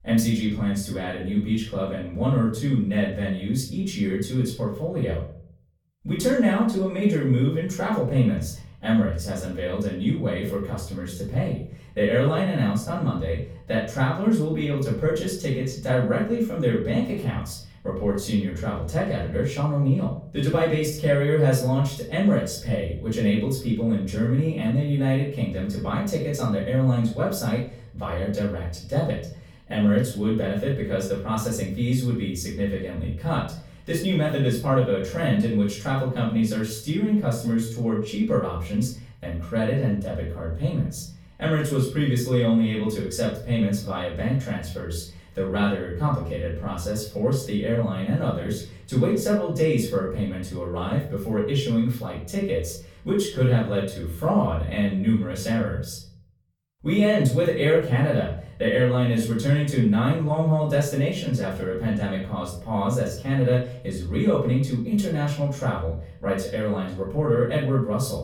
MCG plans to add a new beach club and one or two Ned venues each year to its portfolio. "We turn now to a major move in travel payments." Emirates has unveiled a new way for customers to pay. The airline announced on Monday that travelers will be able to purchase tickets directly from their bank accounts," reports Senior Travel Tech Editor Sean O'Neill. The Dubai based carrier has launched Emirates Pay, which enables people in Germany and the United Kingdom to buy tickets on their airline's website via direct debit. Emirates would benefit because the processing fees would be significantly cut. This new method is part of a trend in which travel companies are steering customers toward cheaper options than credit and debit card payments. Emirates was previously only able to accept payments via bank transfers. The rather complicated process forced the airline and others to wait several days for a payment. Meant to arrive before issuing flight tickets, which could have led to fraud and numerous errors. We end with Air Canada. The airline is returning to nine long haul destinations after a pandemic caused pause as Canada is reopening to international travel, writes airlines reporter Edward Russell.